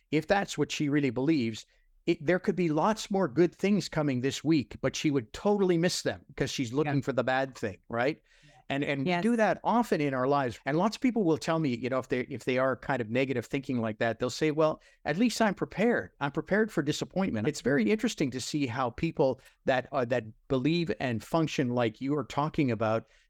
if that's what she really believes, it, there could be lots more good things coming this week. But she would totally miss them because she's looking yep. for the bad thing, right? Yep. And and yes. do that often in our lives. And lots of people will tell me, you know, if they if they are kind of negative thinking like that, they'll say, well, at least I'm prepared. I'm prepared for disappointment. It's very interesting to see how people that are, that believe and function like you are talking about